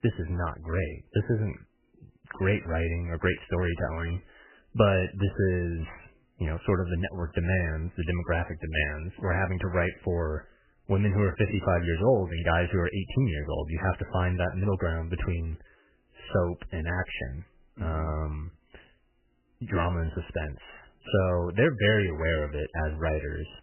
"This is not great. This isn't great writing or great storytelling." But this is, you know, sort of the network demands, the demographic demands. We're having to write for women who are 55 years old and guys who are 18 years old. You have to find that middle ground between soap and action, um, drama and suspense. So they're very aware of it as writers.